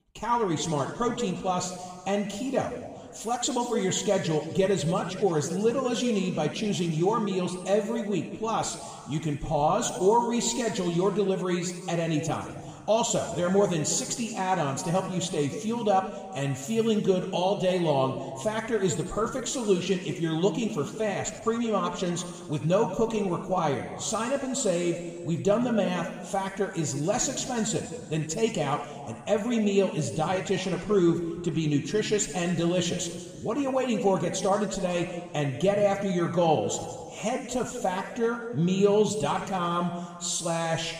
Calorie Smart, Protein Plus, and Keto. Flexible for your schedule, get as much or as little as you need by choosing your meals every week. Plus, you can pause or reschedule your deliveries at any time. Also, there are more than 60 add ons to help you stay fueled up and feeling good all day long. Factor is the perfect solution if you're looking for fast, premium options with no cooking required. Sign up and save. We've done the math. Factor is less expensive then take out and every meal is dietitian approved to be nutritious and delicious what are you waiting for get started today and get after your goals head to factormeals.com slash